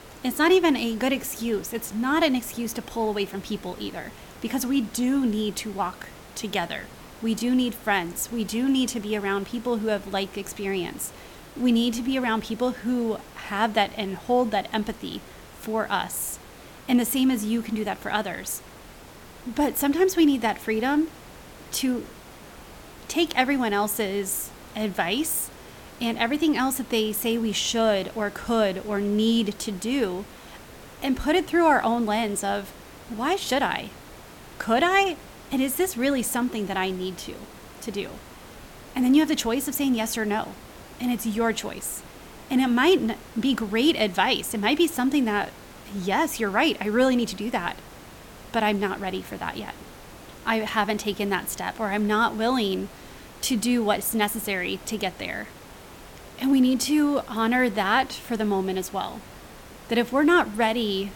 It's not even a good excuse. It's not an excuse to pull away from people either because we do need to walk together. We do need friends. We do need to be around people who have like experience. We need to be around people who have that and hold that empathy for us. And the same as you can do that for others. But sometimes we need that freedom to take everyone else's advice and everything else that they say we should or could or need to do and put it through our own lens of why should i could i and is this really something that i need to to do and then you have the choice of saying yes or no and it's your choice and it might be great advice it might be something that yes you're right i really need to do that but i'm not ready for that yet i haven't taken that step or i'm not willing to do what's necessary to get there And we need to honor that for the moment as well. That if we're not ready